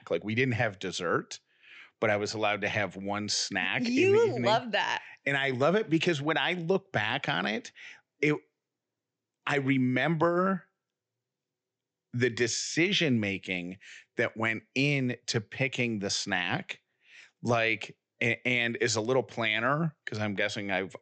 Like we didn't have dessert, but I was allowed to have one snack. You in the evening. love that. And I love it because when I look back on it, it I remember the decision making that went in to picking the snack like and as a little planner because i'm guessing i've